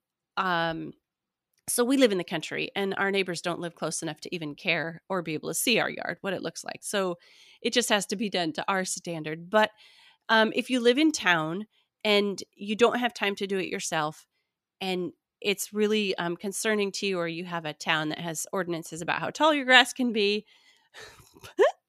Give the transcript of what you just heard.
so we live in the country and our neighbors don't live close enough to even care or be able to see our yard what it looks like. So it just has to be done to our standard. But um, if you live in town and you don't have time to do it yourself and it's really um, concerning to you, or you have a town that has ordinances about how tall your grass can be.